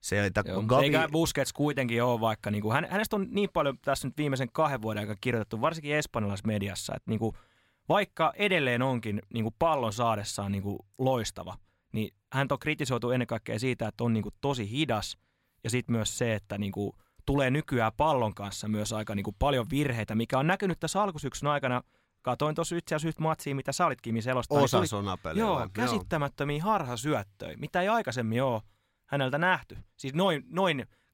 Se, Gavi... Busquets kuitenkin ole vaikka, niin kuin, hän, hänestä on niin paljon tässä nyt viimeisen kahden vuoden aikana kirjoitettu, varsinkin espanjalaisessa mediassa, että niin kuin, vaikka edelleen onkin niin kuin pallon saadessaan niin kuin loistava, hän on kritisoitu ennen kaikkea siitä, että on niin kuin, tosi hidas ja sitten myös se, että niin kuin, tulee nykyään pallon kanssa myös aika niin kuin, paljon virheitä, mikä on näkynyt tässä alkusyksyn aikana. Katoin tuossa itse asiassa itse matsiin, mitä Salit Kimi selostaa. Osa niin, on tuli, joo, Käsittämättömiä joo. harha Joo, mitä ei aikaisemmin ole häneltä nähty. Siis noin, noin